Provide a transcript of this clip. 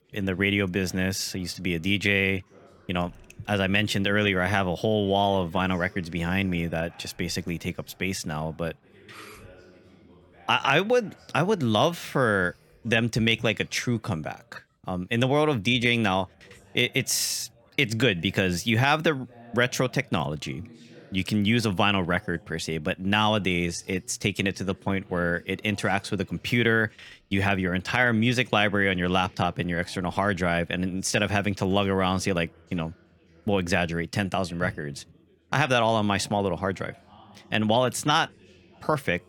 in the radio business. I used to be a DJ. You know, as I mentioned earlier, I have a whole wall of vinyl records behind me that just basically take up space now. But I, I would, I would love for them to make like a true comeback. Um, in the world of DJing now, it, it's it's good because you have the retro technology. You can use a vinyl record per se, but nowadays it's taken it to the point where it interacts with a computer. You have your entire music library on your laptop and your external hard drive, and instead of having to lug around, and say, like you know, we'll exaggerate, ten thousand records, I have that all on my small little hard drive. And while it's not